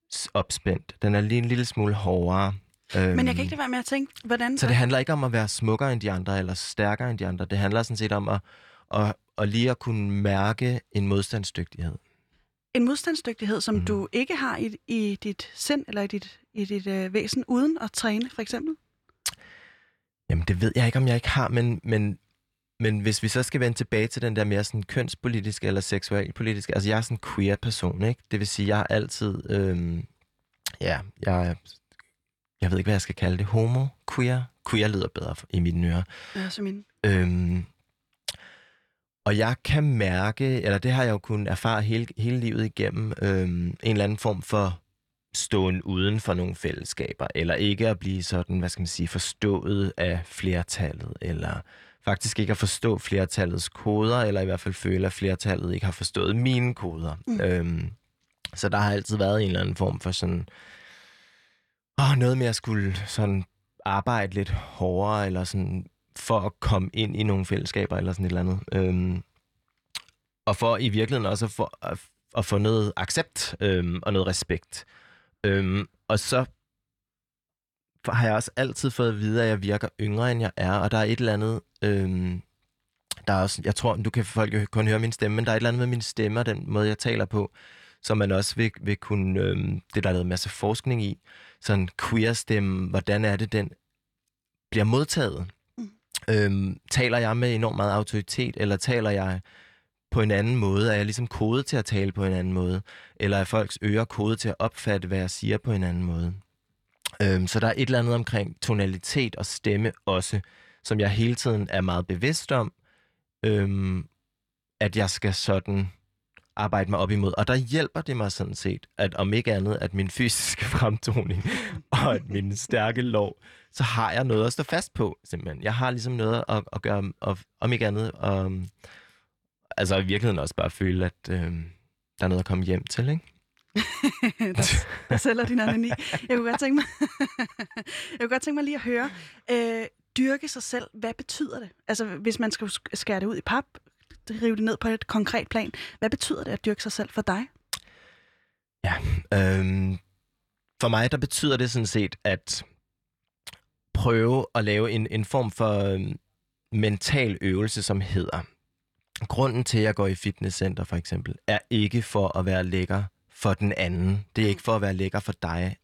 opspændt. Den er lige en lille smule hårdere. Øhm, Men jeg kan ikke det være med at tænke, hvordan. Så det, det? handler ikke om at være smukkere end de andre, eller stærkere end de andre. Det handler sådan set om at... at og lige at kunne mærke en modstandsdygtighed. En modstandsdygtighed som mm-hmm. du ikke har i i dit sind eller i dit, i dit øh, væsen uden at træne for eksempel. Jamen det ved jeg ikke om jeg ikke har, men, men, men hvis vi så skal vende tilbage til den der mere sådan kønspolitiske eller seksuelt altså jeg er sådan queer person, ikke? Det vil sige jeg er altid øh, ja, jeg jeg ved ikke hvad jeg skal kalde det. Homo, queer, queer lyder bedre i mit nøre. Ja, så min. Øh, og jeg kan mærke, eller det har jeg jo kun erfare hele, hele livet igennem, øhm, en eller anden form for stående uden for nogle fællesskaber, eller ikke at blive sådan, hvad skal man sige, forstået af flertallet, eller faktisk ikke at forstå flertallets koder, eller i hvert fald føle, at flertallet ikke har forstået mine koder. Mm. Øhm, så der har altid været en eller anden form for sådan, åh, noget med at skulle sådan arbejde lidt hårdere, eller sådan for at komme ind i nogle fællesskaber eller sådan et eller andet øhm, og for i virkeligheden også for, at, at få noget accept øhm, og noget respekt øhm, og så har jeg også altid fået at vide at jeg virker yngre end jeg er og der er et eller andet øhm, der er også jeg tror du kan folk kun høre min stemme men der er et eller andet med min stemme og den måde jeg taler på som man også vil, vil kunne øhm, det der er lavet en masse forskning i sådan queer stemme, hvordan er det den bliver modtaget Øhm, taler jeg med enormt meget autoritet, eller taler jeg på en anden måde? Er jeg ligesom kodet til at tale på en anden måde? Eller er folks øre kodet til at opfatte, hvad jeg siger på en anden måde? Øhm, så der er et eller andet omkring tonalitet og stemme også, som jeg hele tiden er meget bevidst om, øhm, at jeg skal sådan arbejde mig op imod. Og der hjælper det mig sådan set, at om ikke andet, at min fysiske fremtoning og at min stærke lov, så har jeg noget at stå fast på, simpelthen. Jeg har ligesom noget at, at gøre og, om ikke andet. Og, altså i virkeligheden også bare føle, at øh, der er noget at komme hjem til. Ikke? der din jeg selv har din i Jeg kunne godt tænke mig lige at høre. Øh, dyrke sig selv. Hvad betyder det? Altså hvis man skal skære det ud i pap det rive det ned på et konkret plan. Hvad betyder det at dyrke sig selv for dig? Ja, øhm, for mig der betyder det sådan set, at prøve at lave en, en form for øhm, mental øvelse, som hedder. Grunden til, at jeg går i fitnesscenter for eksempel, er ikke for at være lækker for den anden. Det er ikke for at være lækker for dig, ja.